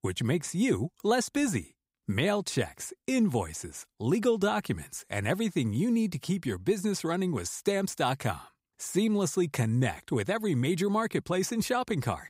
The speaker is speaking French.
which makes you less busy. Mail checks, invoices, legal documents, and everything you need to keep your business running with stamps.com seamlessly connect with every major marketplace and shopping